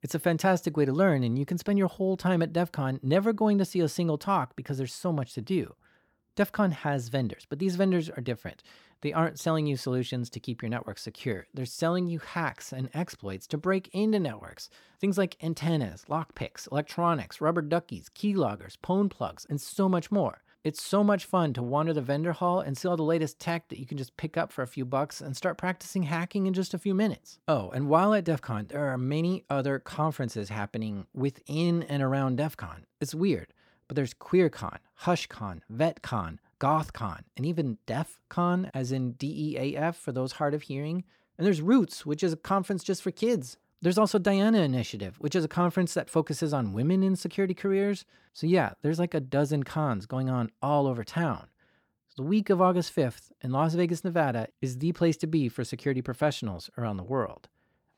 It's a fantastic way to learn, and you can spend your whole time at DEF CON never going to see a single talk because there's so much to do. Defcon has vendors, but these vendors are different. They aren't selling you solutions to keep your network secure. They're selling you hacks and exploits to break into networks. Things like antennas, lock picks, electronics, rubber duckies, keyloggers, phone plugs, and so much more. It's so much fun to wander the vendor hall and see all the latest tech that you can just pick up for a few bucks and start practicing hacking in just a few minutes. Oh, and while at Defcon, there are many other conferences happening within and around Defcon. It's weird but there's queercon, hushcon, vetcon, gothcon, and even defcon as in D E A F for those hard of hearing, and there's roots which is a conference just for kids. There's also Diana Initiative, which is a conference that focuses on women in security careers. So yeah, there's like a dozen cons going on all over town. So the week of August 5th in Las Vegas, Nevada is the place to be for security professionals around the world.